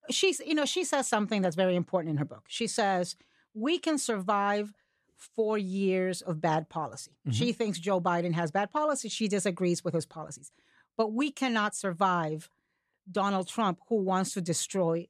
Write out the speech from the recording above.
she's you know she says something that's very important in her book. She says we can survive four years of bad policy. Mm-hmm. She thinks Joe Biden has bad policy. She disagrees with his policies. But we cannot survive Donald Trump, who wants to destroy